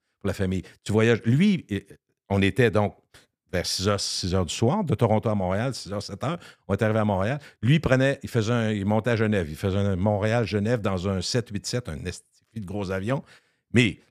pour la famille. Tu voyages. Lui, on était donc vers ben, 6 heures, 6h-6h heures du soir, de Toronto à Montréal, 6h-7h. Heures, heures. On est arrivé à Montréal. Lui, il prenait, il faisait un, Il montait à Genève. Il faisait un Montréal-Genève dans un 787, un estif de gros avion. Mais